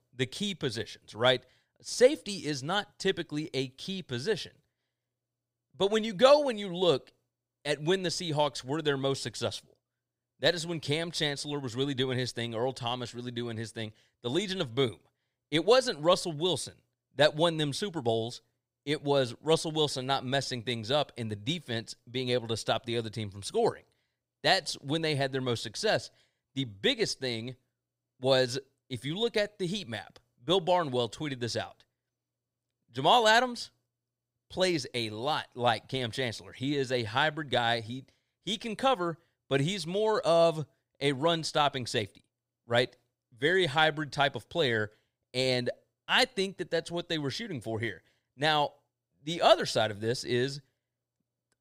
The key positions, right? Safety is not typically a key position. But when you go when you look at when the Seahawks were their most successful, that is when Cam Chancellor was really doing his thing, Earl Thomas really doing his thing, the Legion of Boom. It wasn't Russell Wilson that won them Super Bowls, it was Russell Wilson not messing things up and the defense being able to stop the other team from scoring. That's when they had their most success. The biggest thing was if you look at the heat map Bill Barnwell tweeted this out. Jamal Adams plays a lot like Cam Chancellor. He is a hybrid guy. He, he can cover, but he's more of a run stopping safety, right? Very hybrid type of player. And I think that that's what they were shooting for here. Now, the other side of this is